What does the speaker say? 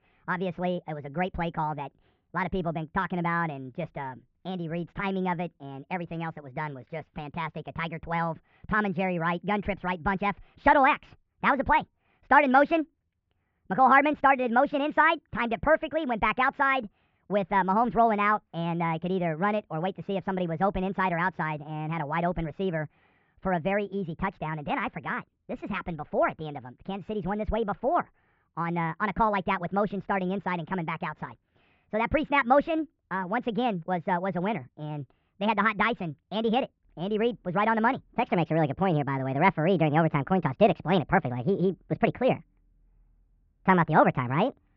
Obviously, it was a great play call that a lot of people have been talking about and just um uh, Andy Reid's timing of it and everything else that was done was just fantastic. A Tiger 12, Tom and Jerry Wright, Gun Trips right, Bunch F, Shuttle X. That was a play. Start in motion. McCole Hardman started motion inside, timed it perfectly, went back outside with uh, Mahomes rolling out and uh, could either run it or wait to see if somebody was open inside or outside and had a wide open receiver. For a very easy touchdown, and then I forgot. This has happened before at the end of them. Kansas City's won this way before, on uh, on a call like that with motion starting inside and coming back outside. So that pre-snap motion, uh, once again, was uh, was a winner, and they had the hot dice, and Andy hit it. Andy Reid was right on the money. Texter makes a really good point here, by the way. The referee during the overtime coin toss did explain it perfectly. Like he he was pretty clear. Talking about the overtime, right?